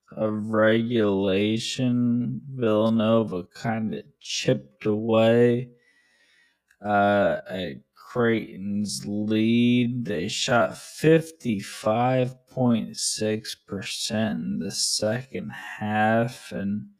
of regulation, villanova kind of chipped away uh, at creighton's lead. they shot 55.6% in the second half and